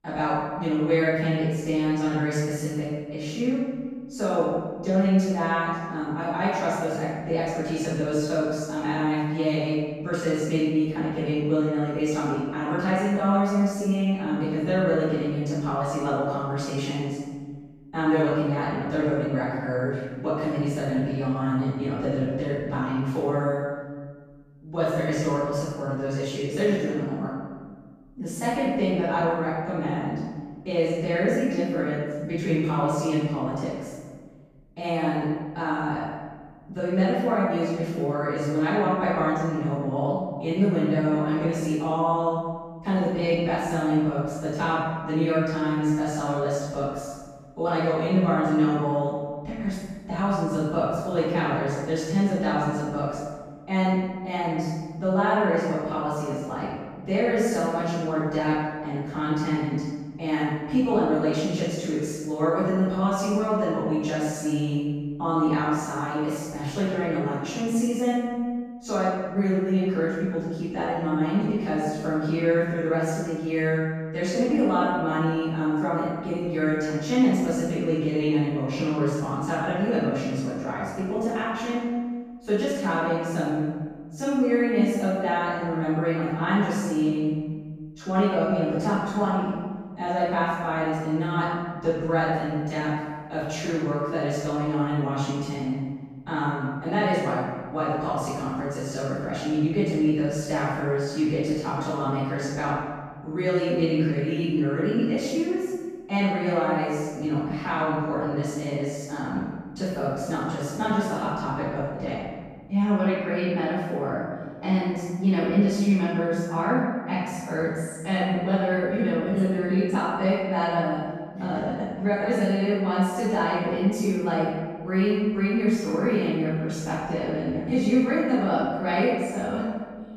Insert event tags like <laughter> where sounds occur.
about you know where a candidate stands on a very specific issue. So donating to that, um, I, I trust those ex- the expertise of those folks um, at IFPA versus maybe me kind of giving willy nilly based on the advertising dollars I'm seeing um, because they're really getting into policy level conversations. And um, they're looking at you know their voting record, what committees they're going to be on, and you know that they're they're vying for, what's their historical support of those issues. They're just doing the homework. The second thing that I would recommend is there is a difference between policy and politics, and uh, the metaphor I've used before is when I walk by Barnes and Noble in the window, I'm going to see all kind of the big best-selling books, the top the New York Times bestseller list books. But when I go into Barnes and Noble, there's thousands of books. Holy cow, there's there's tens of thousands of books. And and the latter is what policy is like. There is so much more depth and content and people and relationships to explore within the policy world than what we just see on the outside, especially during election season. So I'd really encourage people to keep that in mind because from here through the rest of the year, there's going to be a lot of money um, thrown at getting your attention and specifically getting an emotional response out of you. Emotion is what drives people to action. So just having some some leeriness of that and remembering, like, I'm just seeing 20 bo- you know, the top 20 as I pass by this and not the breadth and depth of true work that is going on in Washington. Um, and that is why why the policy conference is so refreshing. You get to meet those staffers. You get to talk to lawmakers about. Really, nitty gritty nerdy issues, and realize you know how important this is um to folks not just not just the hot topic of the day. Yeah, what a great metaphor. And you know, industry members are experts, and whether you know it's yeah. a nerdy topic that a, a <laughs> exactly. representative wants to dive into, like bring bring your story and your perspective, and because yeah. you've written the book, right? So